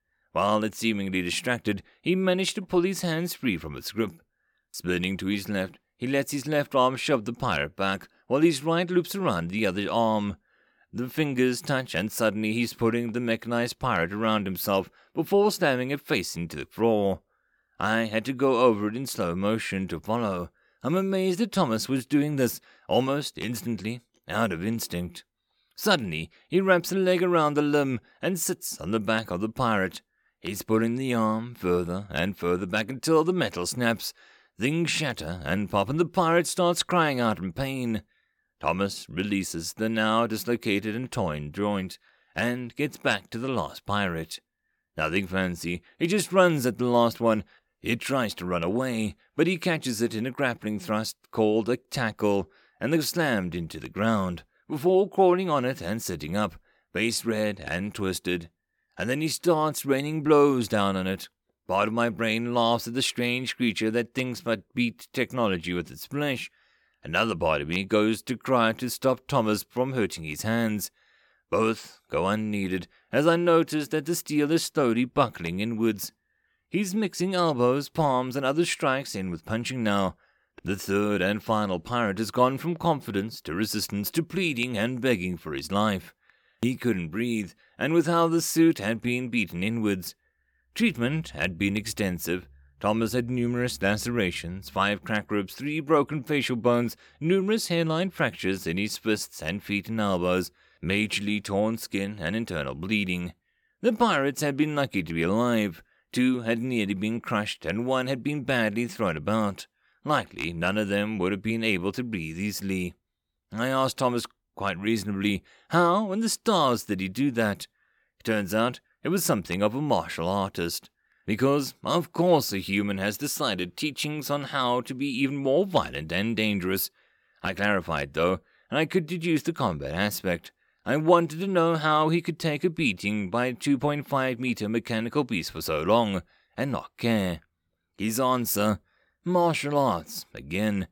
While it seemingly distracted, he managed to pull his hands free from its grip. Spinning to his left, he lets his left arm shove the pirate back, while his right loops around the other arm. The fingers touch, and suddenly he's putting the mechanized pirate around himself before slamming it face into the floor. I had to go over it in slow motion to follow. I'm amazed that Thomas was doing this almost instantly, out of instinct. Suddenly he wraps a leg around the limb and sits on the back of the pirate. He's pulling the arm further and further back until the metal snaps. Things shatter and pop and the pirate starts crying out in pain. Thomas releases the now dislocated and torn joint, and gets back to the last pirate. Nothing fancy, he just runs at the last one. It tries to run away, but he catches it in a grappling thrust called a tackle, and they slammed into the ground, before crawling on it and sitting up, face red and twisted, and then he starts raining blows down on it. Part of my brain laughs at the strange creature that thinks but beat technology with its flesh. Another part of me goes to cry to stop Thomas from hurting his hands. Both go unneeded, as I notice that the steel is slowly buckling inwards. He's mixing elbows, palms, and other strikes in with punching now. The third and final pirate has gone from confidence to resistance to pleading and begging for his life. He couldn't breathe, and with how the suit had been beaten inwards. Treatment had been extensive. Thomas had numerous lacerations, five crack ribs, three broken facial bones, numerous hairline fractures in his fists and feet and elbows, majorly torn skin and internal bleeding. The pirates had been lucky to be alive. Two had nearly been crushed and one had been badly thrown about. Likely none of them would have been able to breathe easily. I asked Thomas, quite reasonably, how in the stars did he do that? It turns out, it was something of a martial artist. Because, of course, a human has decided teachings on how to be even more violent and dangerous. I clarified, though, and I could deduce the combat aspect. I wanted to know how he could take a beating by a 2.5 meter mechanical beast for so long and not care. His answer martial arts, again,